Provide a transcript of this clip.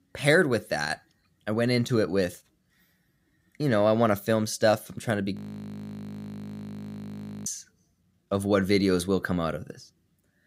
paired with that, I went into it with, you know, I want to film stuff. I'm trying to be ideas of what videos will come out of this.